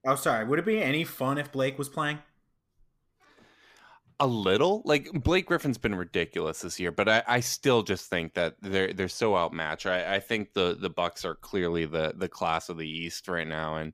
Oh, sorry. Would it be any fun if Blake was playing? A little. Like Blake Griffin's been ridiculous this year, but I, I still just think that they're they're so outmatched. I, I think the the Bucks are clearly the the class of the East right now, and